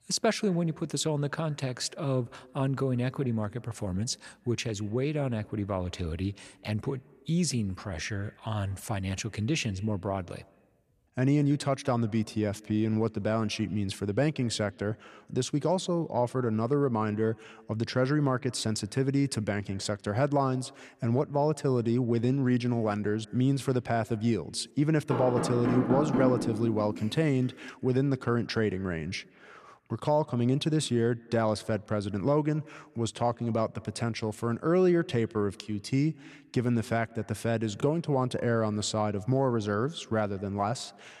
especially when you put this all in the context of ongoing equity market performance, which has weighed on equity volatility and put easing pressure on financial conditions more broadly and Ian you touched on the BTFP and what the balance sheet means for the banking sector. This week also offered another reminder of the treasury market's sensitivity to banking sector headlines and what volatility within regional lenders means for the path of yields. Even if the volatility was relatively well contained within the current trading range. Recall coming into this year, Dallas Fed President Logan was talking about the potential for an earlier taper of QT, given the fact that the Fed is going to want to err on the side of more reserves rather than less.